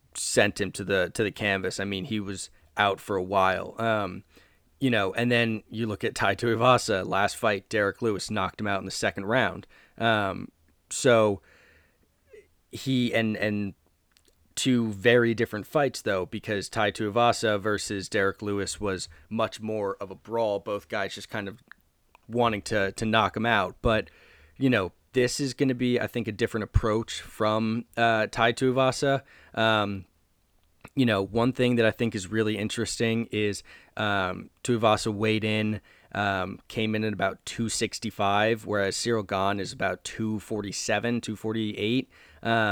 sent him to the, to the canvas. I mean, he was out for a while, um, you know, and then you look at Taito Ivasa, last fight, Derek Lewis knocked him out in the second round. Um, so he, and, and two very different fights though, because Taito Tuivasa versus Derek Lewis was much more of a brawl, both guys just kind of wanting to, to knock him out, but you know, this is going to be, I think, a different approach from Ty uh, Tuvasa. Um, you know, one thing that I think is really interesting is um, Tuvasa weighed in, um, came in at about 265, whereas Cyril Ghan is about 247, 248.